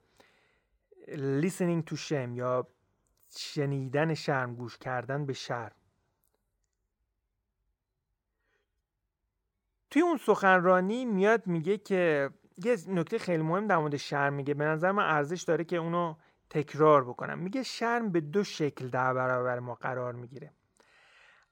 listening to shame یا شنیدن شرم گوش کردن به شرم توی اون سخنرانی میاد میگه که یه نکته خیلی مهم در مورد شرم میگه به نظر من ارزش داره که اونو تکرار بکنم میگه شرم به دو شکل در برابر ما قرار میگیره